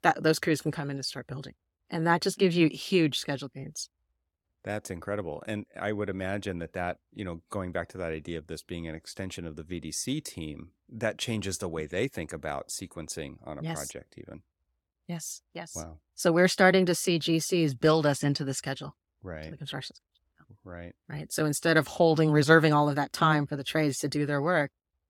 that those crews can come in and start building, and that just gives you huge schedule gains. That's incredible, and I would imagine that that you know, going back to that idea of this being an extension of the VDC team, that changes the way they think about sequencing on a yes. project, even. Yes. Yes. Wow. So we're starting to see GCs build us into the schedule. Right. The construction. Right. Right. So instead of holding, reserving all of that time for the trades to do their work,